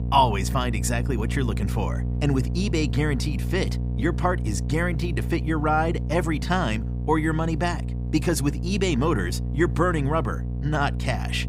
always find exactly what you're looking for. And with eBay Guaranteed Fit, your part is guaranteed to fit your ride every time or your money back. Because with eBay Motors, you're burning rubber, not cash.